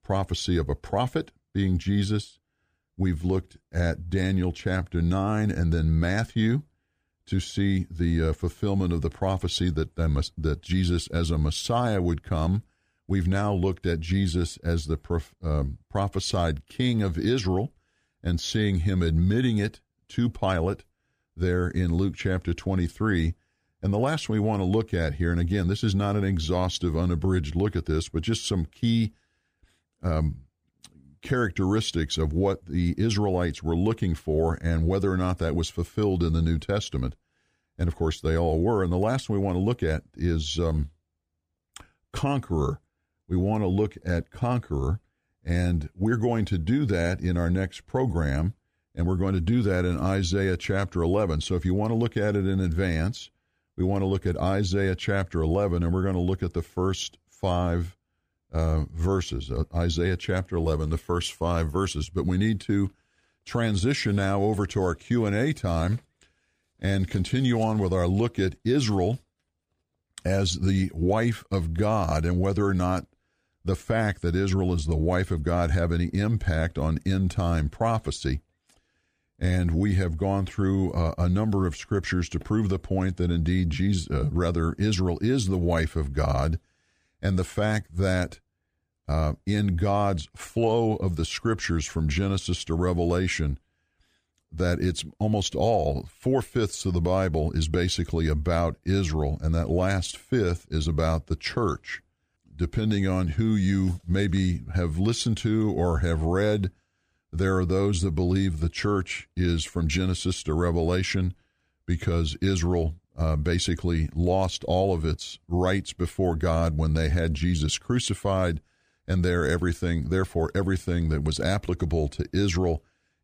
prophecy of a prophet being Jesus we've looked at Daniel chapter 9 and then Matthew to see the uh, fulfillment of the prophecy that must, that Jesus as a messiah would come we've now looked at Jesus as the prof, um, prophesied king of Israel and seeing him admitting it to Pilate there in Luke chapter 23 and the last we want to look at here and again this is not an exhaustive unabridged look at this but just some key um, characteristics of what the Israelites were looking for and whether or not that was fulfilled in the New Testament. And of course, they all were. And the last one we want to look at is um, conqueror. We want to look at conqueror. And we're going to do that in our next program. And we're going to do that in Isaiah chapter 11. So if you want to look at it in advance, we want to look at Isaiah chapter 11. And we're going to look at the first five. Uh, verses uh, isaiah chapter 11 the first five verses but we need to transition now over to our q&a time and continue on with our look at israel as the wife of god and whether or not the fact that israel is the wife of god have any impact on end time prophecy and we have gone through uh, a number of scriptures to prove the point that indeed jesus uh, rather israel is the wife of god and the fact that uh, in god's flow of the scriptures from genesis to revelation that it's almost all four-fifths of the bible is basically about israel and that last fifth is about the church depending on who you maybe have listened to or have read there are those that believe the church is from genesis to revelation because israel uh, basically lost all of its rights before god when they had jesus crucified and there everything therefore everything that was applicable to israel